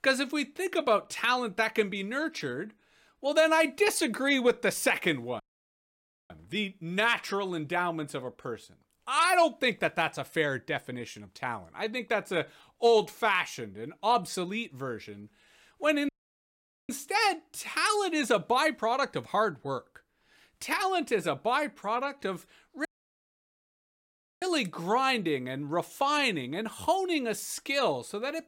if we think about talent that can be nurtured, well, then I disagree with the second one the natural endowments of a person. I don't think that that's a fair definition of talent. I think that's a old-fashioned, an old fashioned and obsolete version, when instead, talent is a byproduct of hard work. Talent is a byproduct of really grinding and refining and honing a skill so that it